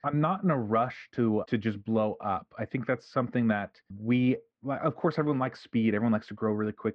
i'm not in a rush to to just blow up i think that's something that we of course everyone likes speed everyone likes to grow really